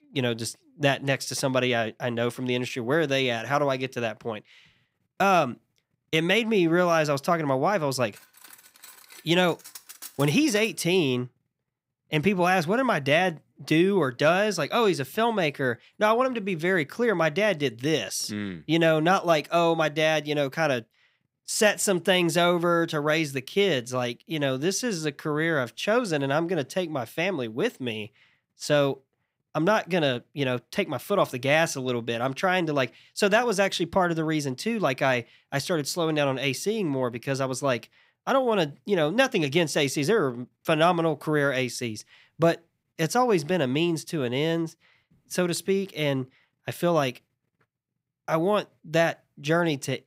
you know just that next to somebody I, I know from the industry where are they at how do i get to that point um it made me realize i was talking to my wife i was like you know when he's 18 and people ask what did my dad do or does like oh he's a filmmaker no i want him to be very clear my dad did this mm. you know not like oh my dad you know kind of set some things over to raise the kids. Like, you know, this is a career I've chosen and I'm gonna take my family with me. So I'm not gonna, you know, take my foot off the gas a little bit. I'm trying to like so that was actually part of the reason too. Like I I started slowing down on ACing more because I was like, I don't want to, you know, nothing against ACs. They're phenomenal career ACs, but it's always been a means to an end, so to speak. And I feel like I want that Journey to